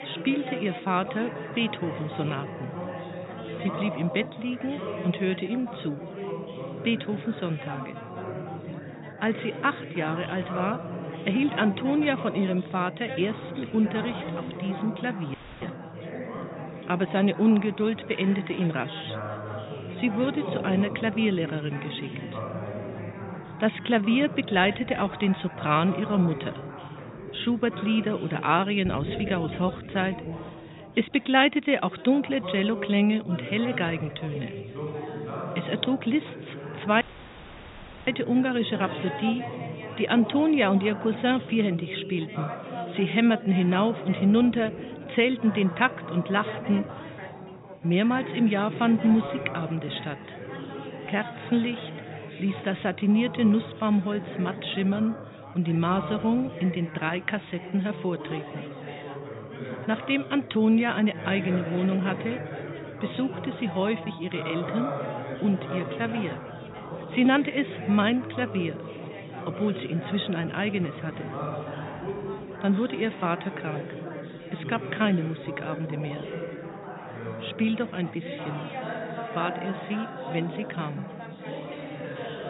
spielte ihr Vater Beethovens Sonaten. Sie blieb im Bett liegen und hörte ihm zu. Beethovens Sonntage. Als sie acht Jahre alt war, erhielt Antonia von ihrem Vater ersten Unterricht auf diesem Klavier aber seine Ungeduld beendete ihn rasch. Sie wurde zu einer Klavierlehrerin geschickt. Das Klavier begleitete auch den Sopran ihrer Mutter Schubertlieder oder Arien aus Figaro's Hochzeit, es begleitete auch dunkle Celloklänge und helle Geigentöne. Es ertrug Liszt's zweite ungarische Rhapsodie, die Antonia und ihr Cousin vierhändig spielten, sie hämmerten hinauf und hinunter, zählten den Takt und lachten, Mehrmals im Jahr fanden Musikabende statt. Kerzenlicht ließ das satinierte Nussbaumholz matt schimmern und die Maserung in den drei Kassetten hervortreten. Nachdem Antonia eine eigene Wohnung hatte, besuchte sie häufig ihre Eltern und ihr Klavier. Sie nannte es mein Klavier, obwohl sie inzwischen ein eigenes hatte. Dann wurde ihr Vater krank. Es gab keine Musikabende mehr. Spiel doch ein bisschen, bat er sie, wenn sie kam.